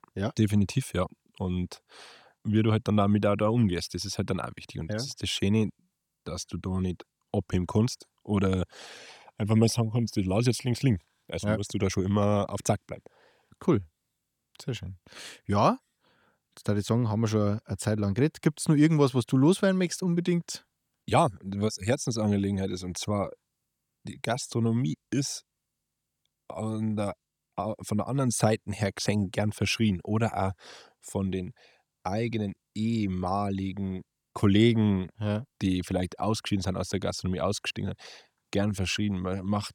ja, definitiv, ja. Und wie du halt dann damit auch da umgehst, das ist halt dann auch wichtig. Und ja. das ist das Schöne, dass du da nicht abheben kannst oder einfach mal sagen kannst, ich lass jetzt links, links. Also ja. musst du da schon immer auf Zack bleiben. Cool. Sehr schön. Ja, das da die sagen, haben wir schon eine Zeit lang geredet. Gibt es nur irgendwas, was du loswerden möchtest unbedingt? Ja, was Herzensangelegenheit ist und zwar. Die Gastronomie ist von der anderen Seite her gern verschrien oder auch von den eigenen ehemaligen Kollegen, die vielleicht ausgeschieden sind, aus der Gastronomie ausgestiegen haben gern verschrien. Man